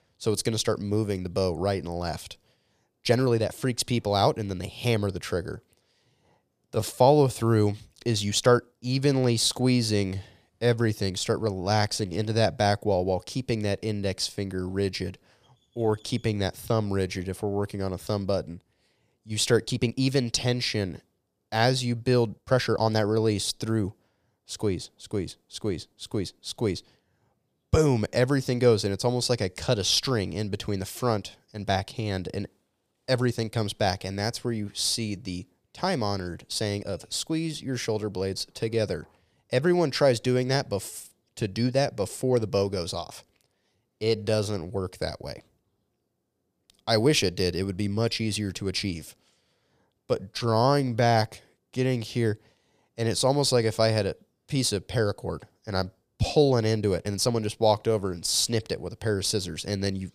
So it's gonna start moving the bow right and left. Generally, that freaks people out and then they hammer the trigger. The follow through is you start evenly squeezing everything, start relaxing into that back wall while keeping that index finger rigid or keeping that thumb rigid if we're working on a thumb button. You start keeping even tension as you build pressure on that release through squeeze squeeze squeeze squeeze squeeze boom everything goes and it's almost like i cut a string in between the front and back hand and everything comes back and that's where you see the time honored saying of squeeze your shoulder blades together everyone tries doing that bef- to do that before the bow goes off it doesn't work that way i wish it did it would be much easier to achieve but drawing back, getting here, and it's almost like if I had a piece of paracord and I'm pulling into it, and then someone just walked over and snipped it with a pair of scissors, and then you